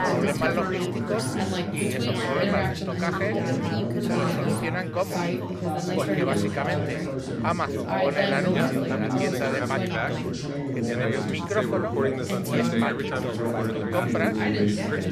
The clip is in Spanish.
problemas logísticos y esos problemas de estocaje se los solucionan como pues que básicamente Amazon pone el anuncio de la tienda de Paquito que te vende un micrófono y es Paquito cuando tú compras, es